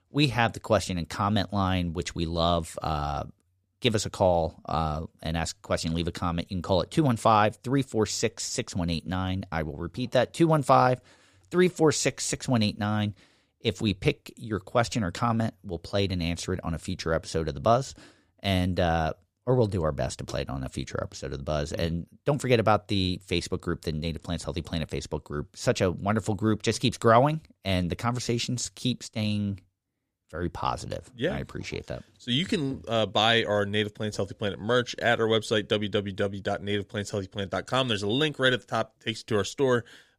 we have the question and comment line which we love uh give us a call uh, and ask a question leave a comment you can call it 215-346-6189 i will repeat that 215-346-6189 if we pick your question or comment we'll play it and answer it on a future episode of the buzz and uh, or we'll do our best to play it on a future episode of the buzz and don't forget about the facebook group the native plants healthy planet facebook group such a wonderful group just keeps growing and the conversations keep staying very positive. Yeah, and I appreciate that. So you can uh, buy our Native Plants Healthy Planet merch at our website www.nativeplainshealthyplanet.com. There's a link right at the top that takes you to our store. Uh,